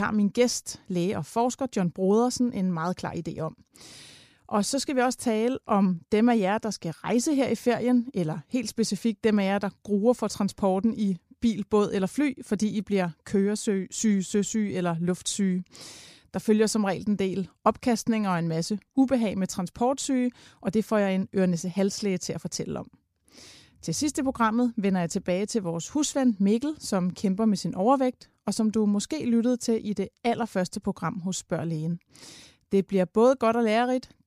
har min gæst, læge og forsker John Brodersen, en meget klar idé om. Og så skal vi også tale om dem af jer, der skal rejse her i ferien, eller helt specifikt dem af jer, der gruer for transporten i bil, båd eller fly, fordi I bliver køresyge, søsyge sy, sy, eller luftsyge. Der følger som regel en del opkastning og en masse ubehag med transportsyge, og det får jeg en ørnæsse halslæge til at fortælle om. Til sidste programmet vender jeg tilbage til vores husvand Mikkel, som kæmper med sin overvægt, og som du måske lyttede til i det allerførste program hos Spørglægen. Det bliver både godt og lærerigt,